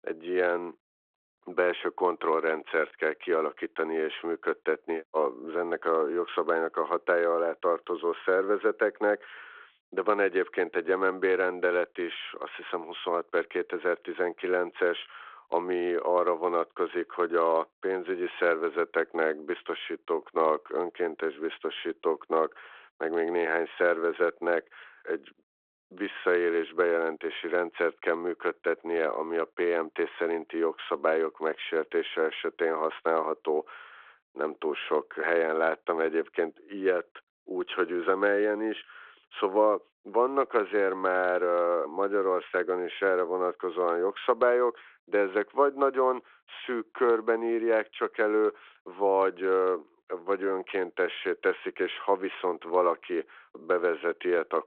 egy ilyen belső kontrollrendszert kell kialakítani és működtetni az ennek a jogszabálynak a hatája alá tartozó szervezeteknek. De van egyébként egy MNB rendelet is, azt hiszem 26 per 2019-es, ami arra vonatkozik, hogy a pénzügyi szervezeteknek, biztosítóknak, önkéntes biztosítóknak, meg még néhány szervezetnek egy visszaélés-bejelentési rendszert kell működtetnie, ami a PMT szerinti jogszabályok megsértése esetén használható. Nem túl sok helyen láttam egyébként ilyet úgy, hogy üzemeljen is. Szóval vannak azért már Magyarországon is erre vonatkozóan jogszabályok, de ezek vagy nagyon szűk körben írják csak elő, vagy, vagy önkéntessé teszik, és ha viszont valaki bevezeti ilyet,